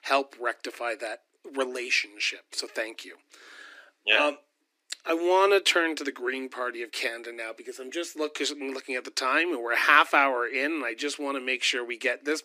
help rectify that relationship. So thank you. Yeah. Um, I want to turn to the Green Party of Canada now because I'm just looking, looking at the time and we're a half hour in. And I just want to make sure we get this